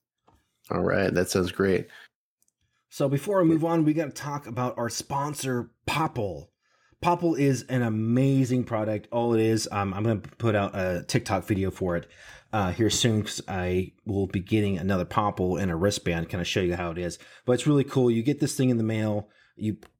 All right, that sounds great. So, before I move on, we got to talk about our sponsor, Popple. Popple is an amazing product. All it is, um, I'm going to put out a TikTok video for it uh here soon cause I will be getting another Popple and a wristband. Kind of show you how it is. But it's really cool. You get this thing in the mail. You,